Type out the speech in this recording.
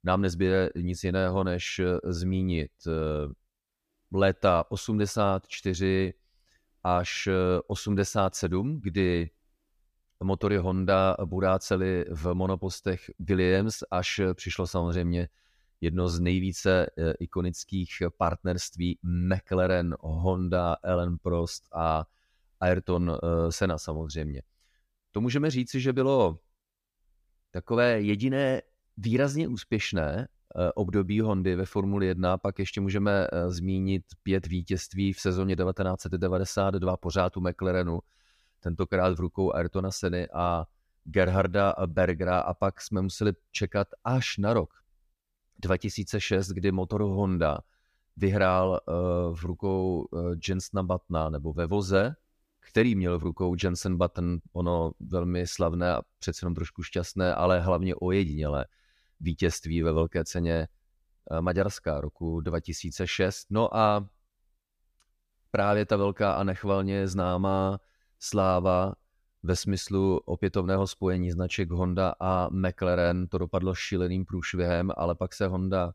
nám nezbývá nic jiného, než zmínit léta 84 až 87, kdy motory Honda buráceli v monopostech Williams, až přišlo samozřejmě jedno z nejvíce ikonických partnerství McLaren, Honda, Ellen Prost a Ayrton Sena samozřejmě. To můžeme říci, že bylo takové jediné výrazně úspěšné období Hondy ve Formuli 1, pak ještě můžeme zmínit pět vítězství v sezóně 1992 pořád u McLarenu, tentokrát v rukou Ayrtona Seny a Gerharda Bergera a pak jsme museli čekat až na rok 2006, kdy motor Honda vyhrál v rukou Jensena Batna nebo ve voze, který měl v rukou Jensen Button, ono velmi slavné a přece jenom trošku šťastné, ale hlavně ojedinělé vítězství ve velké ceně Maďarska roku 2006. No a právě ta velká a nechvalně známá sláva ve smyslu opětovného spojení značek Honda a McLaren, to dopadlo šíleným průšvihem, ale pak se Honda